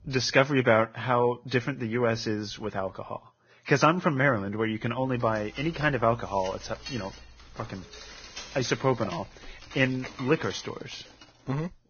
discovery about how different the u.s is with alcohol because I'm from Maryland where you can only buy any kind of alcohol except, you know, fucking isopropanol in liquor stores. Mm-hmm.